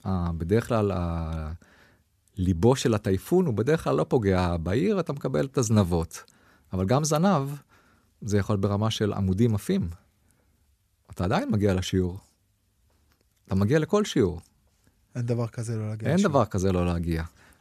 אה, בדרך כלל ה- ליבו של הטייפון הוא בדרך כלל לא פוגע בעיר, אתה מקבל את הזנבות. אבל גם זנב, זה יכול להיות ברמה של עמודים עפים. אתה עדיין מגיע לשיעור. אתה מגיע לכל שיעור. אין דבר כזה לא להגיע. אין לשיעור. דבר כזה לא להגיע.